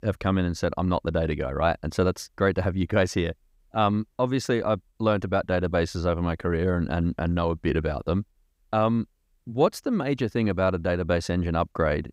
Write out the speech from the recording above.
have come in and said, I'm not the data guy, right? And so that's great to have you guys here. Um, obviously, I've learned about databases over my career and, and, and know a bit about them. Um, what's the major thing about a database engine upgrade